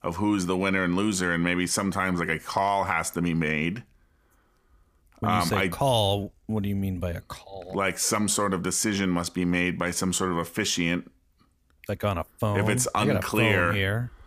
of who's the winner and loser, and maybe sometimes like a call has to be made. When um you say I, call, what do you mean by a call? Like some sort of decision must be made by some sort of officiant, like on a phone. If it's you unclear got